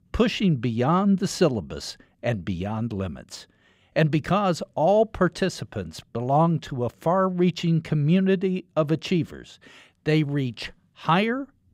pushing beyond the syllabus and beyond limits. And because all participants belong to a far-reaching community of achievers, they reach higher